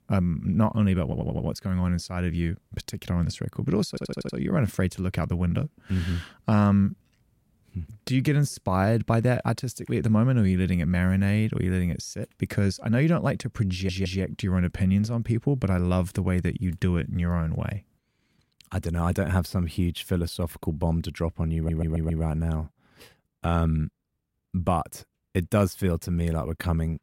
um, not only about what's going on inside of you particularly on this record but also you're unafraid to look out the window mm-hmm. um, do you get inspired by that artistically at the moment or are you letting it marinate or are you letting it sit because i know you don't like to project your own opinions on people but i love the way that you do it in your own way I don't know, I don't have some huge philosophical bomb to drop on you right now. Um but it does feel to me like we're coming